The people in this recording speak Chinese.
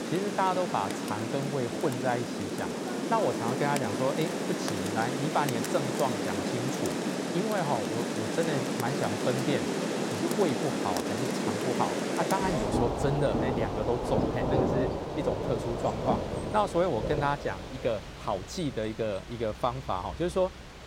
其实大家都把肠跟胃混在一起讲，那我常常跟他讲说，诶，不急，来，你把你的症状讲清楚，因为哈、哦，我我真的蛮想分辨。你是胃不好还是肠不好啊？当然，有时候真的哎，两、欸、个都中，嘿，那个是一种特殊状况。那所以，我跟大家讲一个好记的一个一个方法哈、喔，就是说